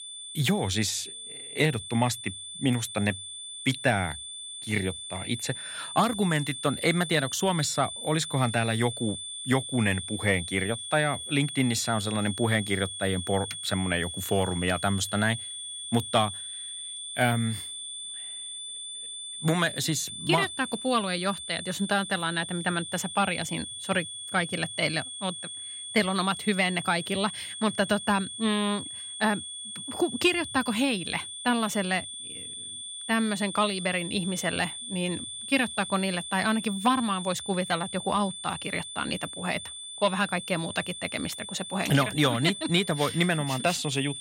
Joo, siis ehdottomasti minusta ne pitää kirjoittaa itse. Argumentit on, en mä tiedä, onko Suomessa, olisikohan täällä joku, jokunen puheenkirjoittaja. LinkedInissä on sellainen puheenkirjoittajien semmoinen joku foorumi ja tämmöistä näin, mutta ähm, me, siis, mä... kirjoittaako puolueen johtajat, jos nyt ajatellaan näitä, mitä mä nyt tässä parjasin, sori kaikille teille, teillä on, on omat hyvänne kaikilla, mutta tota, mm, äh, kirjoittaako heille tällaiselle tämmöisen kaliberin ihmiselle, niin kirjoittaako niille, tai ainakin varmaan voisi kuvitella, että joku auttaa kirjoittamaan niitä puheita, kun on vähän kaikkea muutakin tekemistä kuin se puhe. No, joo, ni, niitä voi, nimenomaan tässä on se